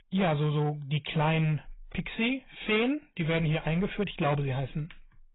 Ja, so, so die kleinen Pixie-Feen, die werden hier eingeführt. Ich glaube, sie heißen